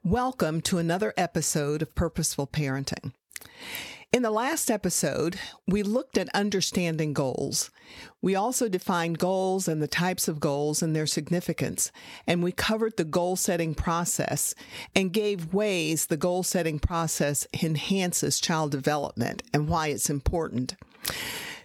Welcome to another episode of Purposeful Parenting. In the last episode, we looked at understanding goals. We also defined goals and the types of goals and their significance. And we covered the goal setting process and gave ways the goal setting process enhances child development and why it's important.